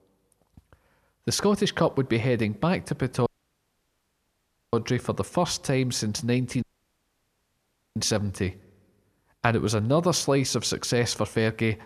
The Scottish Cup would be heading back to Petaudry for the first time since 1970, and it was another slice of success for Fergie